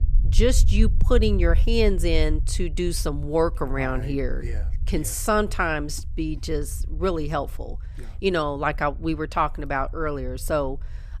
just you putting your hands in to do some work around right. here yeah. can yeah. sometimes be just really helpful yeah. you know like i we were talking about earlier so